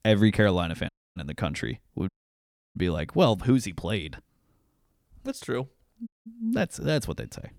every Carolina fan in the country would be like, "Well, who's he played?" That's true. That's that's what they'd say.